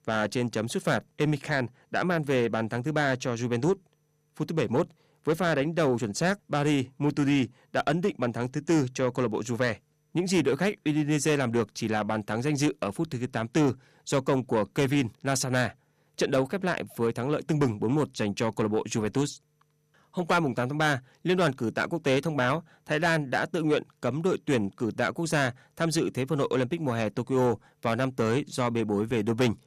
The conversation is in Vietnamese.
và trên chấm xuất phạt, Emi Khan đã mang về bàn thắng thứ 3 cho Juventus. Phút thứ 71, với pha đánh đầu chuẩn xác, Bari Mutudi đã ấn định bàn thắng thứ 4 cho câu lạc bộ Juve. Những gì đội khách Indonesia làm được chỉ là bàn thắng danh dự ở phút thứ 84 do công của Kevin Lasana. Trận đấu khép lại với thắng lợi tương bừng 4-1 dành cho câu lạc bộ Juventus. Hôm qua mùng 8 tháng 3, Liên đoàn Cử tạ Quốc tế thông báo Thái Lan đã tự nguyện cấm đội tuyển cử tạ quốc gia tham dự Thế vận hội Olympic mùa hè Tokyo vào năm tới do bê bối về đô bình.